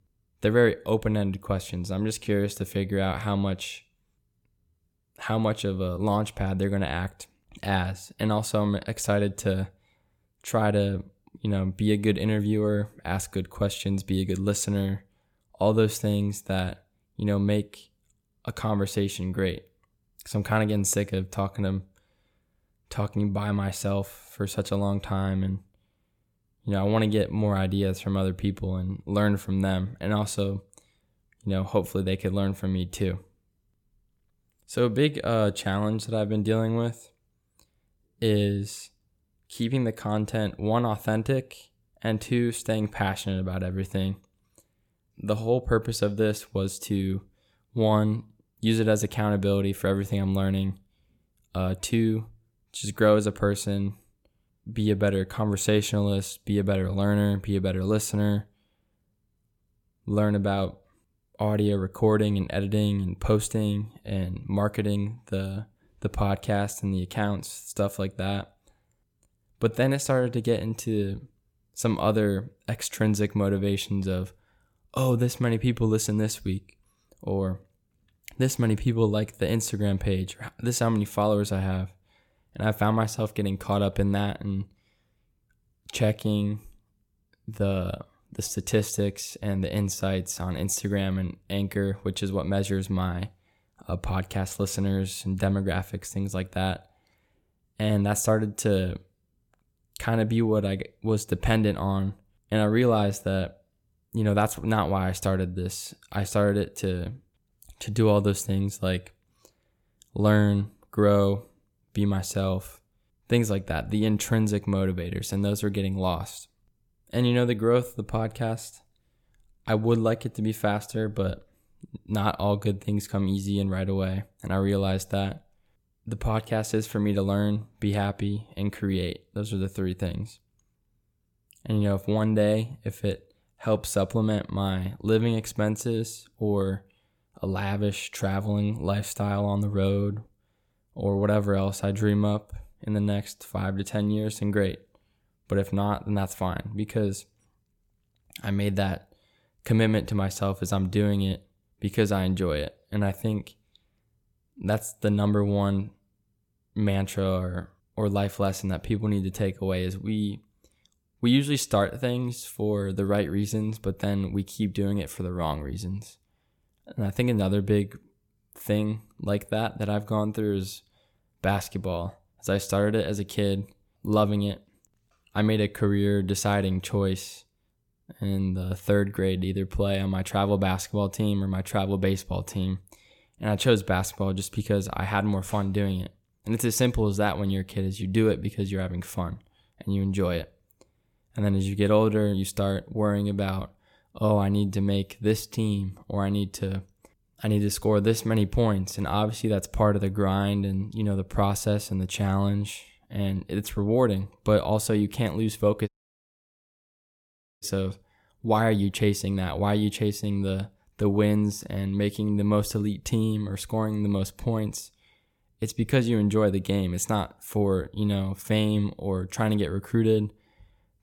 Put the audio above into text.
they're very open ended questions. I'm just curious to figure out how much, how much of a launch pad they're going to act as. And also, I'm excited to try to, you know, be a good interviewer, ask good questions, be a good listener, all those things that, you know, make a conversation, great. So I'm kind of getting sick of talking to, talking by myself for such a long time, and you know I want to get more ideas from other people and learn from them, and also, you know, hopefully they could learn from me too. So a big uh, challenge that I've been dealing with is keeping the content one authentic and two staying passionate about everything. The whole purpose of this was to one. Use it as accountability for everything I'm learning, uh, to just grow as a person, be a better conversationalist, be a better learner, be a better listener. Learn about audio recording and editing and posting and marketing the the podcast and the accounts stuff like that. But then it started to get into some other extrinsic motivations of, oh, this many people listen this week, or this many people like the Instagram page this is how many followers I have and I found myself getting caught up in that and checking the the statistics and the insights on Instagram and Anchor which is what measures my uh, podcast listeners and demographics things like that and that started to kind of be what I was dependent on and I realized that you know that's not why I started this I started it to to do all those things like learn, grow, be myself, things like that, the intrinsic motivators, and those are getting lost. And you know, the growth of the podcast, I would like it to be faster, but not all good things come easy and right away. And I realized that the podcast is for me to learn, be happy, and create. Those are the three things. And you know, if one day, if it helps supplement my living expenses or a lavish traveling lifestyle on the road, or whatever else I dream up in the next five to ten years and great. But if not, then that's fine. because I made that commitment to myself as I'm doing it because I enjoy it. And I think that's the number one mantra or, or life lesson that people need to take away is we we usually start things for the right reasons, but then we keep doing it for the wrong reasons and i think another big thing like that that i've gone through is basketball as so i started it as a kid loving it i made a career deciding choice in the third grade to either play on my travel basketball team or my travel baseball team and i chose basketball just because i had more fun doing it and it's as simple as that when you're a kid is you do it because you're having fun and you enjoy it and then as you get older you start worrying about Oh, I need to make this team or I need to I need to score this many points and obviously that's part of the grind and you know the process and the challenge and it's rewarding, but also you can't lose focus of why are you chasing that? Why are you chasing the the wins and making the most elite team or scoring the most points? It's because you enjoy the game. It's not for, you know, fame or trying to get recruited.